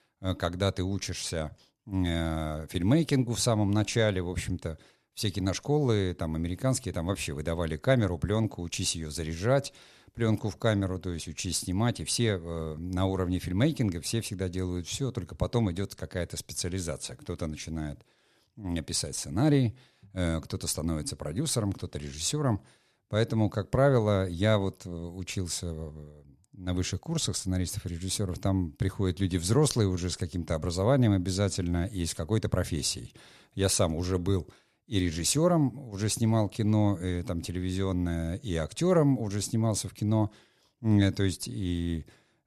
Когда ты учишься фильмейкингу в самом начале, в общем-то, все киношколы там, американские там вообще выдавали камеру, пленку, учись ее заряжать, пленку в камеру, то есть учись снимать. И все на уровне фильмейкинга, все всегда делают все, только потом идет какая-то специализация. Кто-то начинает писать сценарий, кто-то становится продюсером, кто-то режиссером. Поэтому, как правило, я вот учился на высших курсах сценаристов и режиссеров, там приходят люди взрослые уже с каким-то образованием обязательно и с какой-то профессией. Я сам уже был и режиссером, уже снимал кино, и, там телевизионное, и актером уже снимался в кино. То есть и